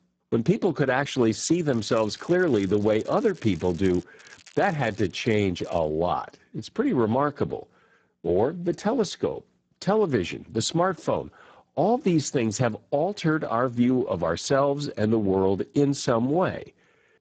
When people could actually see themselves clearly the way other people do, that had to change a lot. It's pretty remarkable. Or the telescope, television, the smartphone. All these things have altered our view of ourselves and the world in some way.